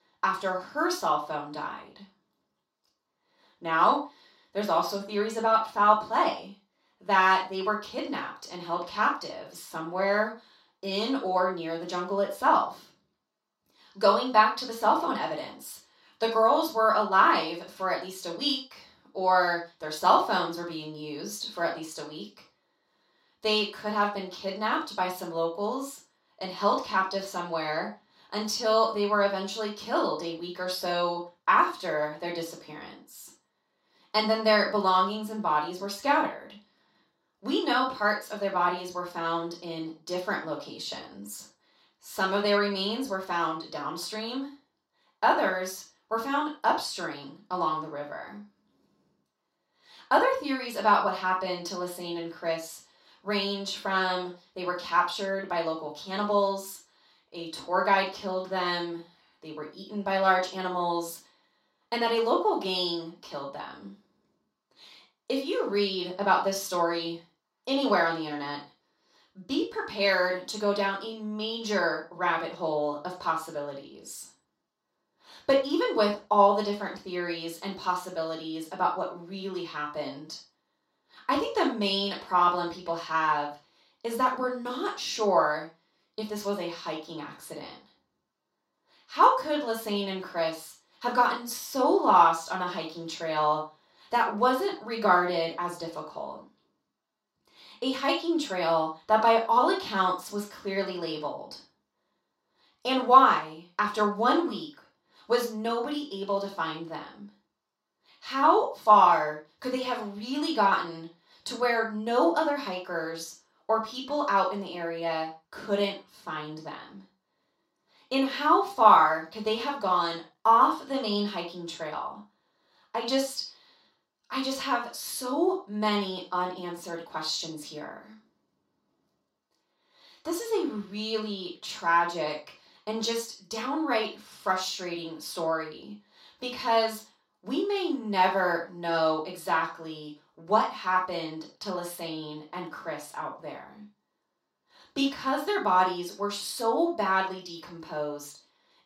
after her cell phone died. Now, there's also theories about foul play—that they were kidnapped and held captive somewhere in or near the jungle itself. Going back to the cell phone evidence, the girls were alive for at least a week, or their cell phones were being used for at least a week. They could have been kidnapped by some locals and held captive somewhere until they were eventually killed a week or so after their disappearance. And then their belongings and bodies were scattered. We know parts of their bodies were found in different locations. Some of their remains were found downstream. Others were found upstream along the river. Other theories about what happened to Lassane and Chris range from they were captured by local cannibals, a tour guide killed them, they were eaten by large animals, and that a local gang killed them. If you read about this story anywhere on the internet, be prepared to go down a major rabbit hole of possibilities. But even with all the different theories and possibilities about what really happened, I think the main problem people have is that we're not sure if this was a hiking accident. How could Lassane and Chris have gotten so lost on a hiking trail that wasn't regarded as difficult? A hiking trail that by all accounts was clearly labeled. And why, after one week, was nobody able to find them? How far could they have really gotten to where no other hikers or people out in the area couldn't find them? And how far could they have gone off the main hiking trail? I just. I just have so many unanswered questions here. This is a really tragic and just downright frustrating story because we may never know exactly what happened to Lassane and Chris out there. Because their bodies were so badly decomposed